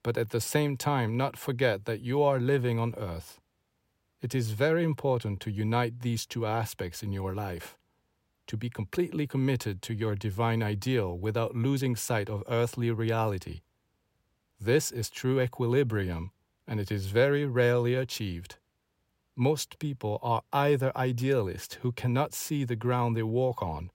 but at the same time, not forget that you are living on earth. It is very important to unite these two aspects in your life, to be completely committed to your divine ideal without losing sight of earthly reality. This is true equilibrium, and it is very rarely achieved. Most people are either idealists who cannot see the ground they walk on,